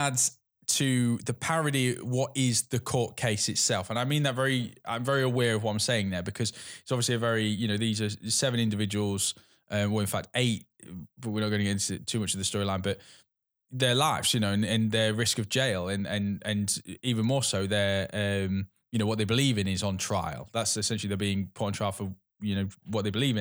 to the parody. What is the court case itself? And I mean that very. I'm very aware of what I'm saying there because it's obviously a very. You know, these are seven individuals. Um, well, in fact, eight. But we're not going to get into too much of the storyline. But their lives, you know, and, and their risk of jail, and and and even more so, their um, you know what they believe in is on trial. That's essentially they're being put on trial for you know what they believe